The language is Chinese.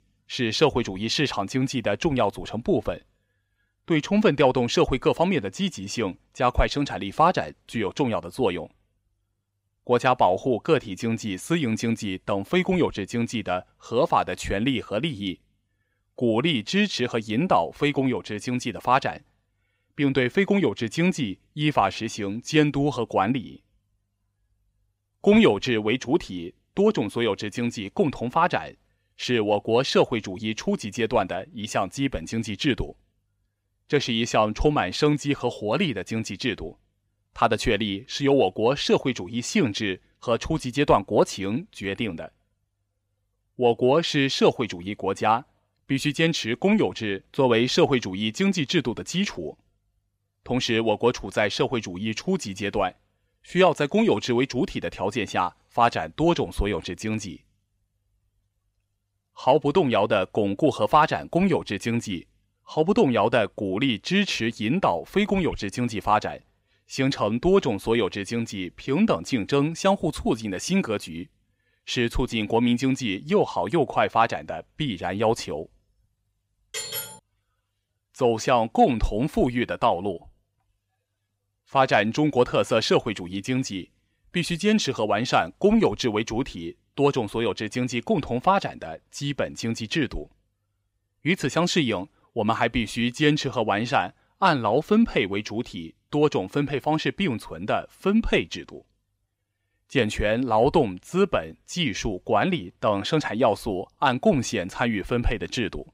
是社会主义市场经济的重要组成部分，对充分调动社会各方面的积极性、加快生产力发展具有重要的作用。国家保护个体经济、私营经济等非公有制经济的合法的权利和利益，鼓励、支持和引导非公有制经济的发展。并对非公有制经济依法实行监督和管理。公有制为主体，多种所有制经济共同发展，是我国社会主义初级阶段的一项基本经济制度。这是一项充满生机和活力的经济制度。它的确立是由我国社会主义性质和初级阶段国情决定的。我国是社会主义国家，必须坚持公有制作为社会主义经济制度的基础。同时，我国处在社会主义初级阶段，需要在公有制为主体的条件下发展多种所有制经济。毫不动摇地巩固和发展公有制经济，毫不动摇地鼓励、支持、引导非公有制经济发展，形成多种所有制经济平等竞争、相互促进的新格局，是促进国民经济又好又快发展的必然要求，走向共同富裕的道路。发展中国特色社会主义经济，必须坚持和完善公有制为主体、多种所有制经济共同发展的基本经济制度。与此相适应，我们还必须坚持和完善按劳分配为主体、多种分配方式并存的分配制度，健全劳动、资本、技术、管理等生产要素按贡献参与分配的制度